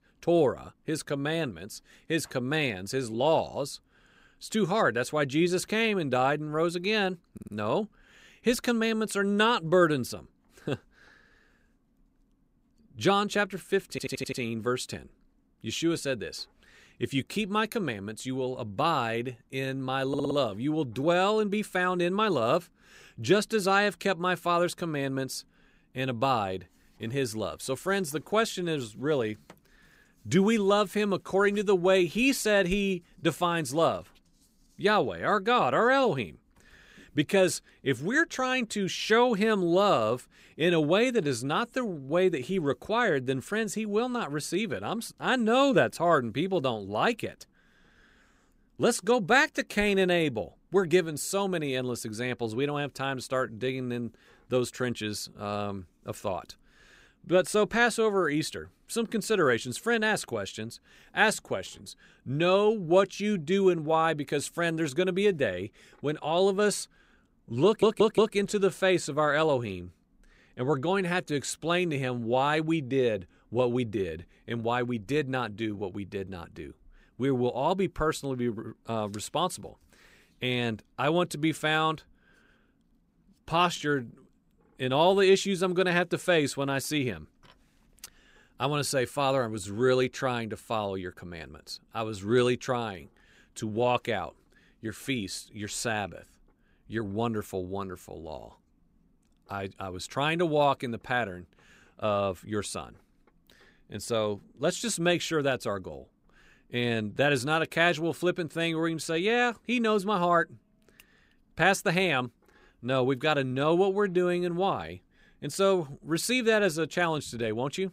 Torah, his commandments, his commands, his laws. It's too hard. That's why Jesus came and died and rose again. No, his commandments are not burdensome. John chapter 15, verse 10. Yeshua said this If you keep my commandments, you will abide in my love. You will dwell and be found in my love, just as I have kept my Father's commandments and abide in his love. So, friends, the question is really do we love him according to the way he said he defines love? Yahweh, our God, our Elohim. Because if we're trying to show him love in a way that is not the way that he required, then friends, he will not receive it. I'm, I know that's hard and people don't like it. Let's go back to Cain and Abel. We're given so many endless examples, we don't have time to start digging in those trenches um, of thought. But so, Passover or Easter, some considerations. Friend, ask questions. Ask questions. Know what you do and why, because, friend, there's going to be a day when all of us. Look into the face of our Elohim, and we're going to have to explain to him why we did what we did and why we did not do what we did not do. We will all be personally responsible. And I want to be found postured in all the issues I'm going to have to face when I see him. I want to say, Father, I was really trying to follow your commandments, I was really trying to walk out your feast, your Sabbath your wonderful, wonderful law. I, I was trying to walk in the pattern of your son. And so let's just make sure that's our goal. And that is not a casual flipping thing where we can say, yeah, he knows my heart. Pass the ham. No, we've got to know what we're doing and why. And so receive that as a challenge today, won't you?